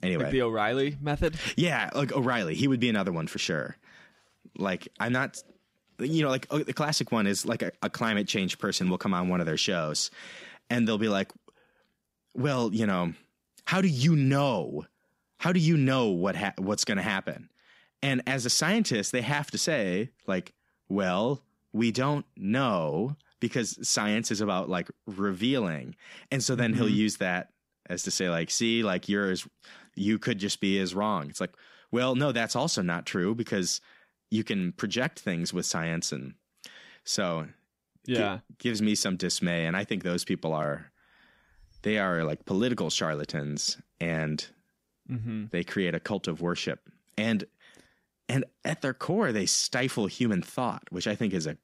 Anyway, like the O'Reilly method. Yeah, like O'Reilly, he would be another one for sure. Like I'm not. You know, like the classic one is like a, a climate change person will come on one of their shows, and they'll be like, "Well, you know, how do you know? How do you know what ha- what's going to happen?" And as a scientist, they have to say, "Like, well, we don't know because science is about like revealing." And so mm-hmm. then he'll use that as to say, "Like, see, like you're as you could just be as wrong." It's like, "Well, no, that's also not true because." You can project things with science and so Yeah. G- gives me some dismay. And I think those people are they are like political charlatans and mm-hmm. they create a cult of worship. And and at their core they stifle human thought, which I think is a